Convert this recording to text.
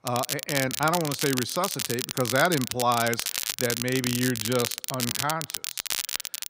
and I don't want to say resuscitate because that implies that maybe you're just unconscious,